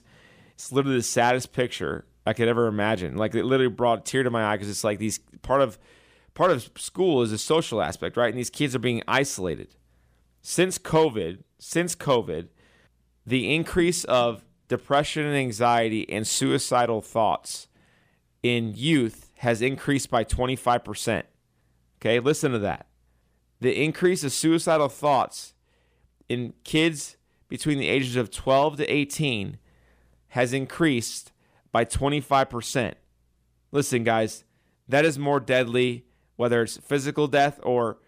It's literally the saddest picture I could ever imagine. Like it literally brought a tear to my eye cuz it's like these part of part of school is a social aspect, right? And these kids are being isolated. Since COVID, since COVID, the increase of depression and anxiety and suicidal thoughts in youth has increased by 25%. Okay, listen to that. The increase of suicidal thoughts in kids between the ages of 12 to 18 has increased by 25%. Listen, guys, that is more deadly, whether it's physical death or